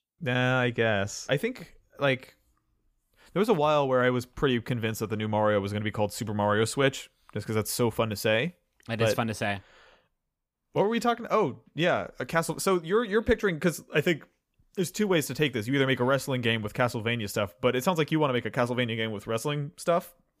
no nah, i guess i think like there was a while where i was pretty convinced that the new mario was going to be called super mario switch just because that's so fun to say it's fun to say what were we talking oh yeah a castle so you're you're picturing because i think there's two ways to take this you either make a wrestling game with castlevania stuff but it sounds like you want to make a castlevania game with wrestling stuff